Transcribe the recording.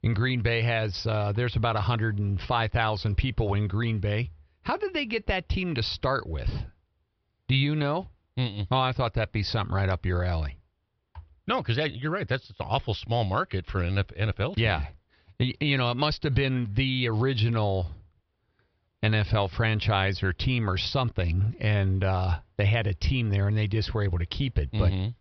And Green Bay has, uh, there's about 105,000 people in Green Bay. How did they get that team to start with? Do you know? Mm-mm. Oh, I thought that'd be something right up your alley. No, because you're right. That's an awful small market for an NFL team. Yeah. You know, it must have been the original NFL franchise or team or something. And uh, they had a team there and they just were able to keep it. But. Mm-hmm.